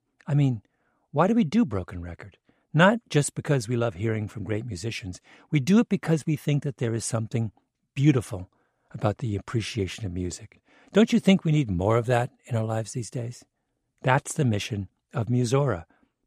I mean, why do we do Broken Record? Not just because we love hearing from great musicians, we do it because we think that there is something beautiful about the appreciation of music. Don't you think we need more of that in our lives these days? That's the mission of Musora